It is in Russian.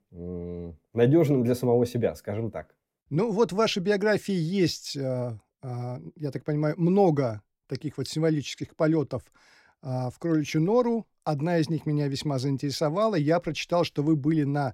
надежным для самого себя, скажем так. Ну вот в вашей биографии есть, я так понимаю, много таких вот символических полетов, в кроличу Нору одна из них меня весьма заинтересовала. Я прочитал, что вы были на